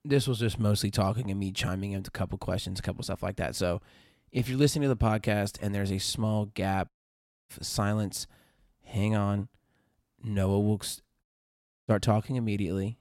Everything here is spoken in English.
this was just mostly talking and me chiming into a couple questions, a couple stuff like that. So, if you're listening to the podcast and there's a small gap silence, hang on. Noah will start talking immediately.